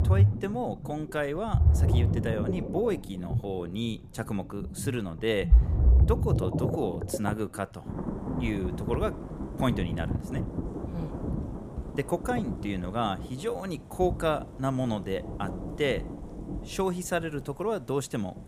と言っても今回は先言ってたように貿易の方に着目するのでどことどこをつなぐかというところがポイントになるんですね。うん、でコカインっていうのが非常に高価なものであって。消費されるところはどうしても